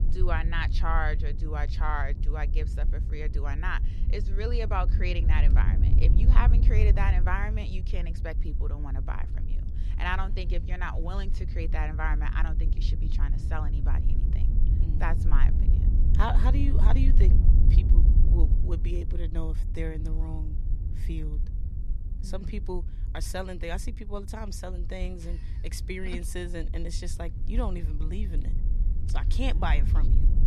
do I not charge or do I charge? Do I give stuff for free or do I not? It's really about creating that environment. If you haven't created that environment, you can't expect people to want to buy from you. And I don't think if you're not willing to create that environment, I don't think you should be trying to sell anybody anything. Mm. That's my opinion. How, how, do you, how do you think people will, would be able to know if they're in the wrong field? Mm. Some people are selling things. I see people all the time selling things and experiences, and, and it's just like you don't even believe in it. So, I can't buy it from you,